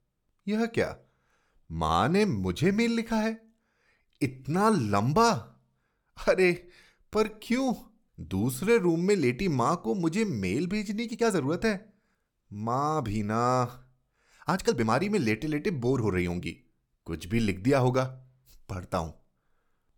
यह क्या मां ने मुझे मेल लिखा है इतना लंबा अरे पर क्यों दूसरे रूम में लेटी मां को मुझे मेल भेजने की क्या जरूरत है मां आजकल बीमारी में लेटे लेटे बोर हो रही होंगी कुछ भी लिख दिया होगा पढ़ता हूं